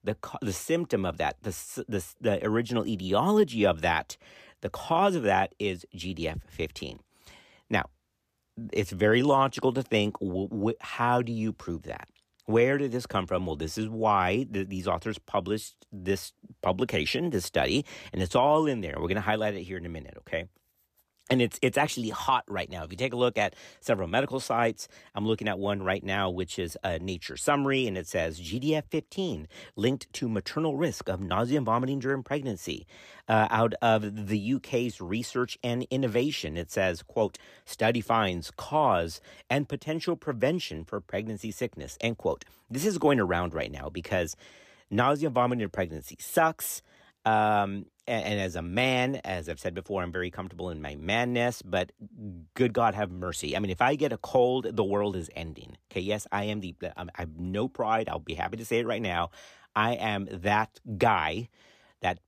the symptom of that the the, the original etiology of that, the cause of that is GDF fifteen. Now, it's very logical to think. Wh- wh- how do you prove that? Where did this come from? Well, this is why the, these authors published this publication, this study, and it's all in there. We're going to highlight it here in a minute. Okay. And it's it's actually hot right now. If you take a look at several medical sites, I'm looking at one right now, which is a Nature summary, and it says GDF15 linked to maternal risk of nausea and vomiting during pregnancy. Uh, out of the UK's Research and Innovation, it says, "quote Study finds cause and potential prevention for pregnancy sickness." End quote. This is going around right now because nausea and vomiting in pregnancy sucks. Um... And as a man, as I've said before, I'm very comfortable in my manness. But good God have mercy! I mean, if I get a cold, the world is ending. Okay, yes, I am the I have no pride. I'll be happy to say it right now. I am that guy, that